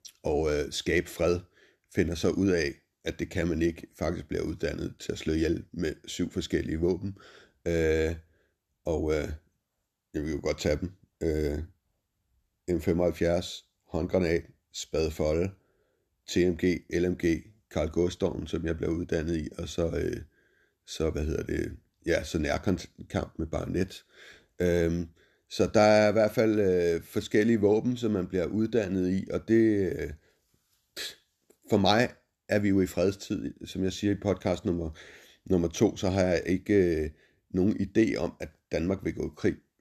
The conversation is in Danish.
og øh, skabe fred, finder så ud af, at det kan man ikke faktisk blive uddannet, til at slå ihjel med syv forskellige våben, øh, og øh, jeg vil jo godt tage dem, øh, M75, håndgranat, spadefolde, TMG, LMG, karl Gostorm, som jeg blev uddannet i, og så, så hvad hedder det? Ja, så nærkamp med bare net. Så der er i hvert fald forskellige våben, som man bliver uddannet i. Og det. For mig er vi jo i fredstid, som jeg siger i podcast nummer, nummer to, så har jeg ikke nogen idé om, at Danmark vil gå i krig